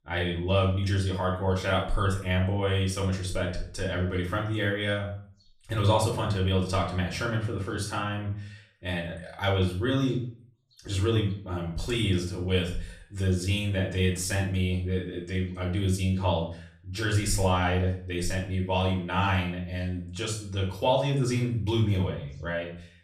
I love New Jersey hardcore. Shout out Perth Amboy. So much respect to everybody from the area. And it was also fun to be able to talk to Matt Sherman for the first time. And I was really, just really um, pleased with the zine that they had sent me. They, they, they I do a zine called Jersey Slide. They sent me volume nine. And just the quality of the zine blew me away, right?